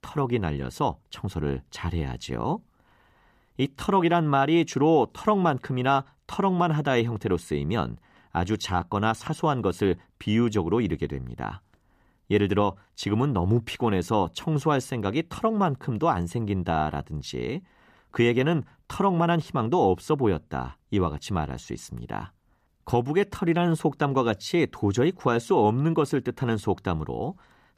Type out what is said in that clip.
털럭이 날려서 청소를 잘해야지요. 이 털럭이란 말이 주로 털럭만큼이나 털럭만하다의 형태로 쓰이면 아주 작거나 사소한 것을 비유적으로 이르게 됩니다. 예를 들어 지금은 너무 피곤해서 청소할 생각이 털럭만큼도 안 생긴다라든지 그에게는 털 억만한 희망도 없어 보였다 이와 같이 말할 수 있습니다. 거북의 털이라는 속담과 같이 도저히 구할 수 없는 것을 뜻하는 속담으로